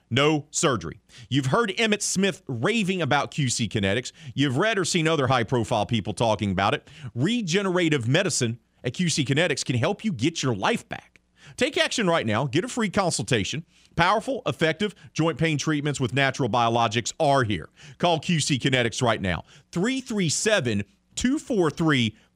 No surgery. You've heard Emmett Smith raving about QC Kinetics, you've read or seen other high profile people talking about it. Regenerative medicine at QC Kinetics can help you get your life back. Take action right now, get a free consultation. Powerful, effective joint pain treatments with natural biologics are here. Call QC Kinetics right now. 337-243